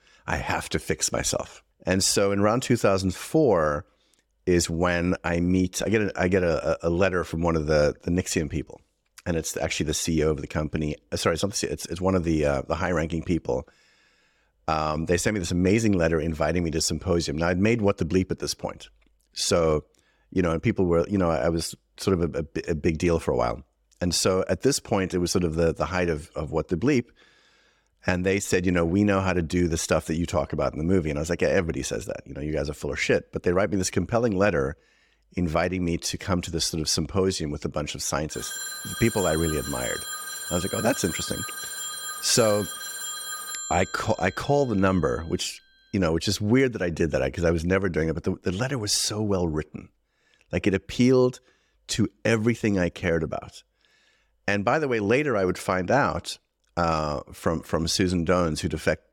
I have to fix myself. And so in around 2004 is when I meet, I get a, I get a, a letter from one of the, the Nixian people and it's actually the CEO of the company. Sorry, it's not the CEO, it's, it's one of the, uh, the high ranking people. Um, they sent me this amazing letter inviting me to symposium. Now I'd made What the Bleep at this point. So, you know, and people were, you know, I was sort of a, a, a big deal for a while. And so at this point, it was sort of the, the height of, of What the Bleep. And they said, you know, we know how to do the stuff that you talk about in the movie. And I was like, yeah, everybody says that, you know, you guys are full of shit, but they write me this compelling letter inviting me to come to this sort of symposium with a bunch of scientists, the people I really admired. And I was like, oh, that's interesting. So I call, I call the number, which, you know, which is weird that I did that because I was never doing it, but the, the letter was so well-written. Like it appealed to everything I cared about. And by the way, later I would find out uh, from from Susan Dones who